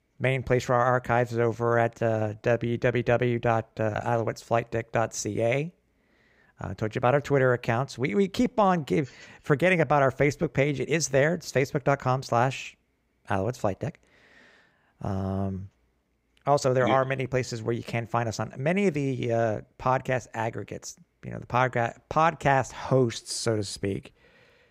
main place for our archives is over at uh, www.alowitzflightdeck.ca. i uh, told you about our twitter accounts. we we keep on give, forgetting about our facebook page. it is there. it's facebook.com slash alowitzflightdeck. Um, also, there yeah. are many places where you can find us on many of the uh, podcast aggregates. You know the podcast podcast hosts, so to speak,